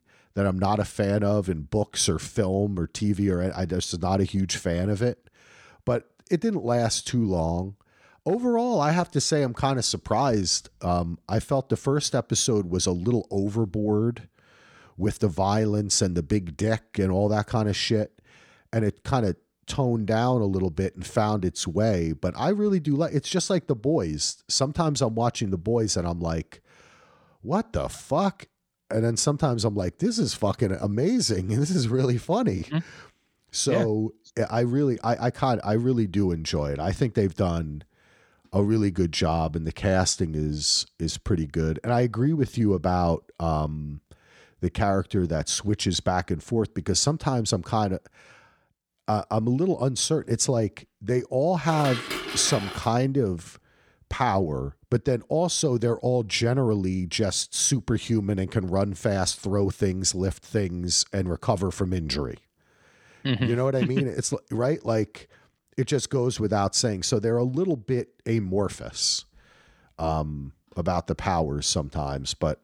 That I'm not a fan of in books or film or TV or I just not a huge fan of it. But it didn't last too long. Overall, I have to say I'm kind of surprised. Um, I felt the first episode was a little overboard with the violence and the big dick and all that kind of shit. And it kind of toned down a little bit and found its way. But I really do like it's just like the boys. Sometimes I'm watching the boys and I'm like, what the fuck? And then sometimes I'm like, This is fucking amazing. This is really funny. Mm-hmm. So yeah. I really I, I kind I really do enjoy it. I think they've done a really good job and the casting is is pretty good and i agree with you about um the character that switches back and forth because sometimes i'm kind of uh, i'm a little uncertain it's like they all have some kind of power but then also they're all generally just superhuman and can run fast throw things lift things and recover from injury mm-hmm. you know what i mean it's like, right like it just goes without saying. So they're a little bit amorphous um, about the powers sometimes, but